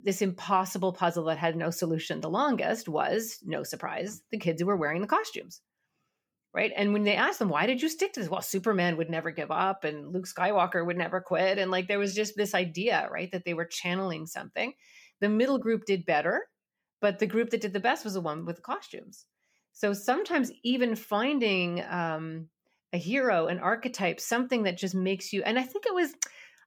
this impossible puzzle that had no solution the longest was no surprise the kids who were wearing the costumes right and when they asked them why did you stick to this well superman would never give up and luke skywalker would never quit and like there was just this idea right that they were channeling something the middle group did better but the group that did the best was the one with the costumes so sometimes even finding um a hero an archetype something that just makes you and i think it was